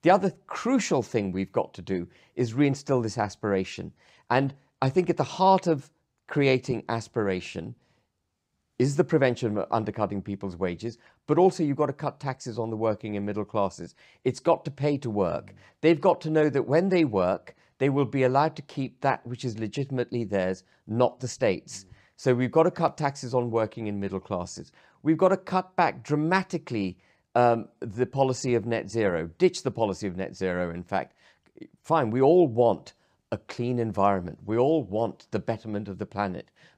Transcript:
The other crucial thing we've got to do is reinstill this aspiration. And I think at the heart of creating aspiration is the prevention of undercutting people's wages, but also you've got to cut taxes on the working and middle classes. It's got to pay to work. Mm. They've got to know that when they work, they will be allowed to keep that which is legitimately theirs, not the state's. Mm. So, we've got to cut taxes on working in middle classes. We've got to cut back dramatically um, the policy of net zero, ditch the policy of net zero, in fact. Fine, we all want a clean environment. We all want the betterment of the planet.